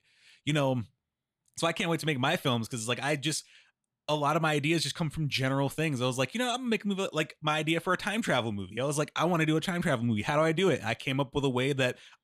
you know, so I can't wait to make my films because it's like I just a lot of my ideas just come from general things. I was like, you know, I'm making like my idea for a time travel movie. I was like, I want to do a time travel movie. How do I do it? I came up with a way that